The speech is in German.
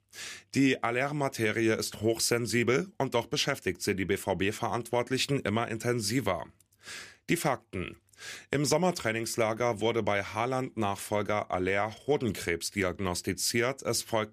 Die Allermaterie ist hochsensibel, und doch beschäftigt sie die BVB Verantwortlichen immer intensiver. Die Fakten. Im Sommertrainingslager wurde bei Haarland Nachfolger Aller Hodenkrebs diagnostiziert, es